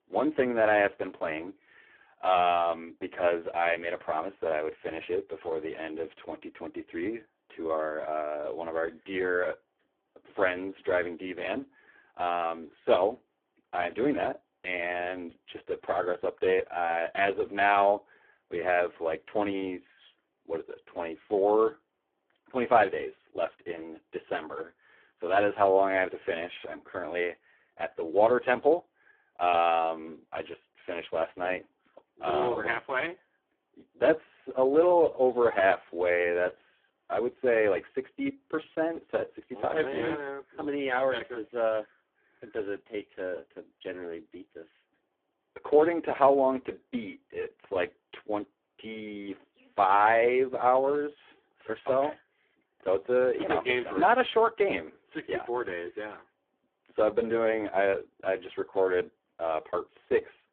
one thing that i have been playing um because i made a promise that i would finish it before the end of 2023 to our uh one of our dear friends driving d van um so i am doing that and just a progress update. Uh, as of now, we have like 20s. What is it? 24, 25 days left in December. So that is how long I have to finish. I'm currently at the Water Temple. Um, I just finished last night. A little uh, over where, halfway. That's a little over halfway. That's I would say like 60 percent, 65 yeah. maybe. Yeah. How many hours exactly. is uh? does it take to to generally beat this according to how long to beat it's like 25 hours or so okay. so it's a it's you a know big game for it's not a short game 64 yeah. days yeah so i've been doing i i just recorded uh, part six